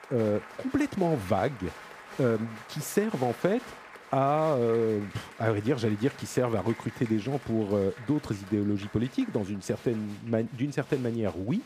euh, complètement vagues euh, qui servent en fait à, euh, à dire j'allais dire qui servent à recruter des gens pour euh, d'autres idéologies politiques dans une certaine man... d'une certaine manière oui